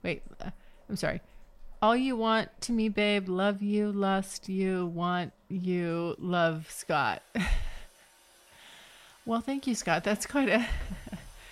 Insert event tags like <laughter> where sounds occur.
wait i'm sorry all you want to me babe love you lust you want you love scott <laughs> well thank you scott that's quite a